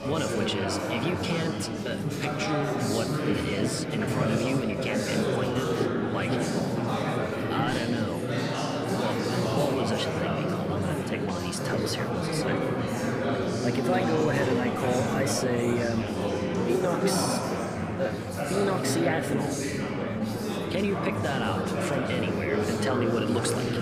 one of which is if you can't uh, picture what it is in front of you and you can't pinpoint it, like I don't know uh, what, would, what would such a thing be called? I'm gonna take one of these tubs here. What does it say? Like if I go ahead and I call, I say um, phenox uh, phenoxyethanol. Can you pick that out from anywhere and tell me what it looks like